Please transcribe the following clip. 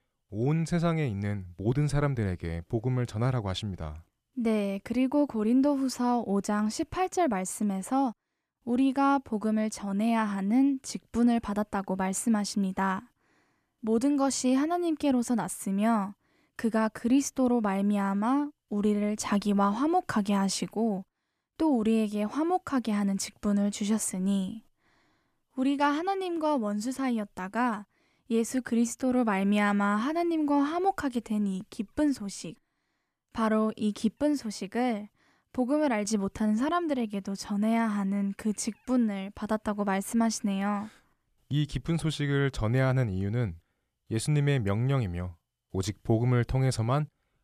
온 세상에 있는 모든 사람들에게 복음을 전하라고 하십니다. 네, 그리고 고린도후서 5장 18절 말씀에서 우리가 복음을 전해야 하는 직분을 받았다고 말씀하십니다. 모든 것이 하나님께로서 났으며 그가 그리스도로 말미암아 우리를 자기와 화목하게 하시고 또 우리에게 화목하게 하는 직분을 주셨으니 우리가 하나님과 원수 사이였다가 예수 그리스도로 말미암아 하나님과 화목하게 되니 기쁜 소식. 바로 이 기쁜 소식을 복음을 알지 못하는 사람들에게도 전해야 하는 그 직분을 받았다고 말씀하시네요. 이 기쁜 소식을 전해야 하는 이유는 예수님의 명령이며 오직 복음을 통해서만